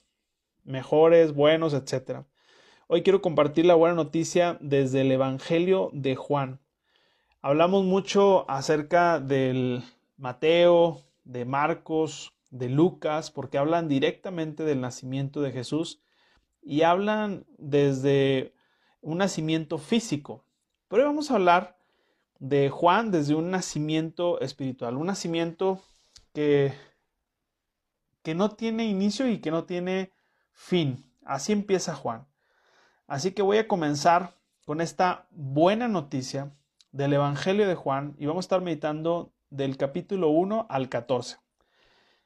mejores, buenos, etcétera. Hoy quiero compartir la buena noticia desde el evangelio de Juan. Hablamos mucho acerca del Mateo, de Marcos, de Lucas, porque hablan directamente del nacimiento de Jesús, y hablan desde un nacimiento físico. Pero hoy vamos a hablar de Juan desde un nacimiento espiritual, un nacimiento que que no tiene inicio y que no tiene fin así empieza juan así que voy a comenzar con esta buena noticia del evangelio de juan y vamos a estar meditando del capítulo 1 al 14